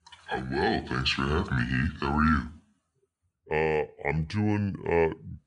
i'm well thanks for having me heath how are you uh, I'm doing uh,